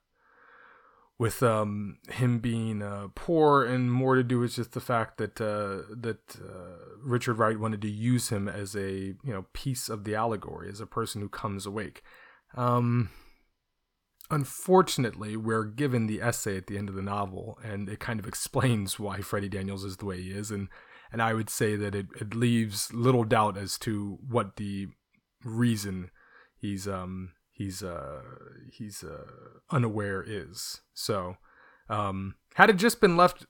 with um, him being uh, poor and more to do with just the fact that uh, that uh, Richard Wright wanted to use him as a you know piece of the allegory as a person who comes awake um, Unfortunately, we're given the essay at the end of the novel and it kind of explains why Freddie Daniels is the way he is and and I would say that it, it leaves little doubt as to what the reason he's um, He's uh, he's uh, unaware is so um, had it just been left